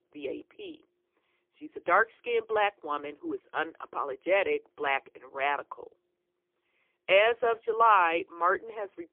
the AP. She's a dark skinned black woman who is unapologetic, black, and radical. As of July, Martin has